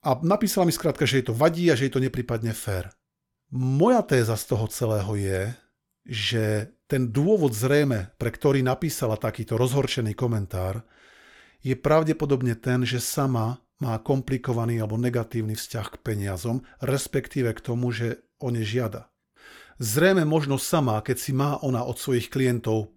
A napísala mi skrátka, že jej to vadí a že jej to neprípadne fér. Moja téza z toho celého je, že ten dôvod zrejme, pre ktorý napísala takýto rozhorčený komentár, je pravdepodobne ten, že sama má komplikovaný alebo negatívny vzťah k peniazom, respektíve k tomu, že o ne žiada. Zrejme možno sama, keď si má ona od svojich klientov